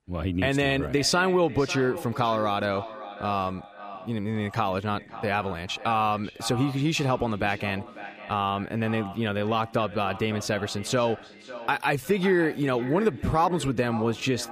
Well, he needs And to then drive. they signed Will Butcher from Colorado, you um, know, in, in college, not the Avalanche. Um, so he, he should help on the back end. Um, and then they you know they locked up uh, Damon Severson. So I, I figure you know one of the problems with them was just